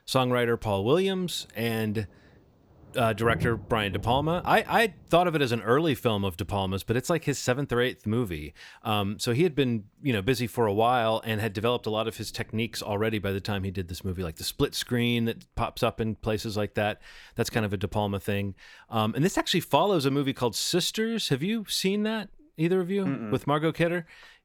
songwriter Paul Williams and uh, director Brian De Palma. I, I thought of it as an early film of De Palma's, but it's like his seventh or eighth movie. Um so he had been, you know, busy for a while and had developed a lot of his techniques already by the time he did this movie, like the split screen that pops up in places like that. That's kind of a De Palma thing. Um and this actually follows a movie called Sisters. Have you seen that? Either of you Mm-mm. with Margot Kidder,